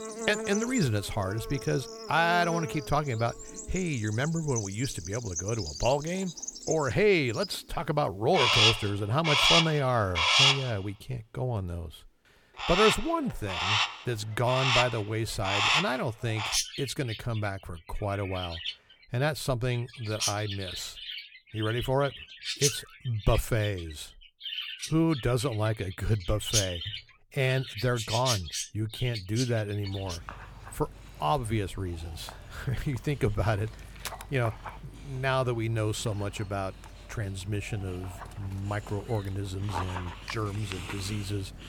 And, and the reason it's hard is because I don't want to keep talking about, hey, you remember when we used to be able to go to a ball game? Or hey, let's talk about roller coasters and how much fun they are. Oh yeah, we can't go on those. But there's one thing that's gone by the wayside and I don't think it's going to come back for quite a while, and that's something that I miss. You ready for it? It's buffets. Who doesn't like a good buffet? And they're gone. You can't do that anymore for obvious reasons. If you think about it, you know, now that we know so much about transmission of microorganisms and germs and diseases